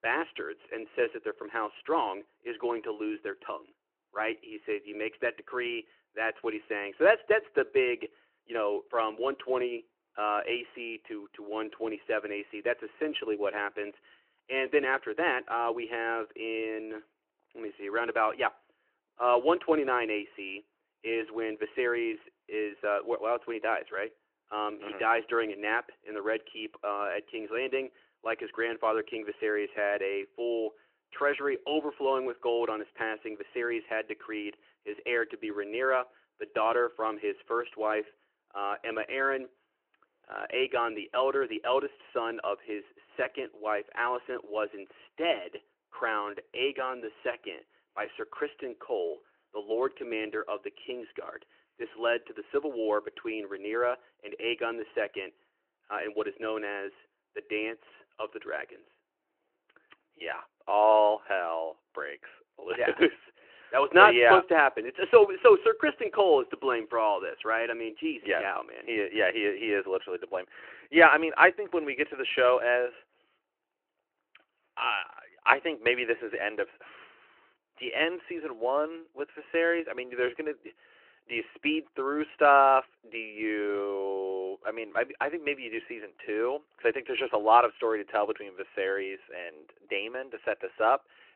bastards and says that they're from house strong is going to lose their tongue. Right? He says he makes that decree. That's what he's saying. So that's that's the big, you know, from 120 uh, A.C. To, to 127 A.C. That's essentially what happens. And then after that, uh, we have in, let me see, around about, yeah, uh, 129 A.C. is when Viserys is, uh, well, it's when he dies, right? Um, mm-hmm. He dies during a nap in the Red Keep uh, at King's Landing. Like his grandfather, King Viserys had a full treasury overflowing with gold on his passing. Viserys had decreed his heir to be Rhaenyra, the daughter from his first wife, uh, Emma Aaron. Uh, Aegon the Elder, the eldest son of his second wife Alicent, was instead crowned Aegon the Second by Sir Criston Cole, the Lord Commander of the Kingsguard. This led to the civil war between Rhaenyra and Aegon the Second, in what is known as the Dance of the Dragons. Yeah, all hell. Breaks loose. Yeah. That was not but, yeah. supposed to happen. It's so so. Sir Kristen Cole is to blame for all this, right? I mean, Jesus, cow, man. He, yeah, he he is literally to blame. Yeah, I mean, I think when we get to the show, as I uh, I think maybe this is the end of the end season one with viserys I mean, there's gonna. Do you speed through stuff? Do you. I mean, I, I think maybe you do season two because I think there's just a lot of story to tell between Viserys and Damon to set this up.